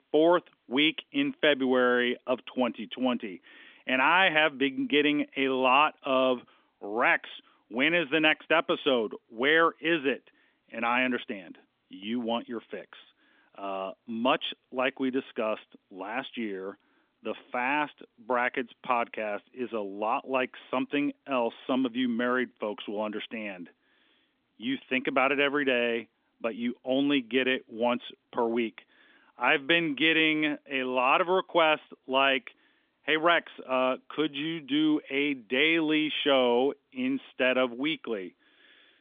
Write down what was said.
fourth week in February of 2020. And I have been getting a lot of Rex. When is the next episode? Where is it? And I understand you want your fix. Uh, much like we discussed last year, the Fast Brackets podcast is a lot like something else. Some of you married folks will understand. You think about it every day, but you only get it once per week. I've been getting a lot of requests like, Hey, Rex, uh, could you do a daily show instead of weekly?